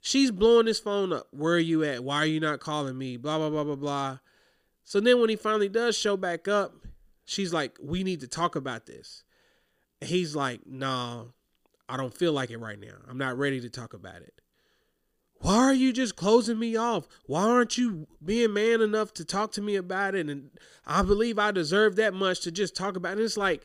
She's blowing his phone up. Where are you at? Why are you not calling me? Blah, blah, blah, blah, blah. So then, when he finally does show back up, she's like, We need to talk about this. He's like, "Nah, I don't feel like it right now. I'm not ready to talk about it. Why are you just closing me off? Why aren't you being man enough to talk to me about it? And I believe I deserve that much to just talk about it. And it's